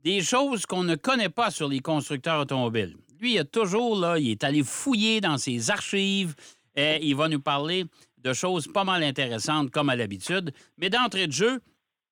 des choses qu'on ne connaît pas sur les constructeurs automobiles. Lui, il est toujours là, il est allé fouiller dans ses archives. et Il va nous parler de choses pas mal intéressantes, comme à l'habitude. Mais d'entrée de jeu,